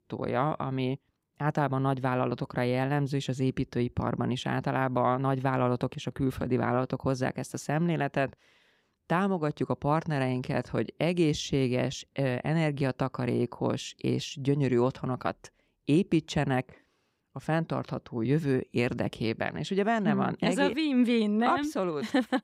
ami általában nagy vállalatokra jellemző, és az építőiparban is általában a nagy vállalatok és a külföldi vállalatok hozzák ezt a szemléletet, támogatjuk a partnereinket, hogy egészséges, energiatakarékos és gyönyörű otthonokat építsenek a fenntartható jövő érdekében. És ugye benne van... Egé- Ez a win-win, nem? Abszolút.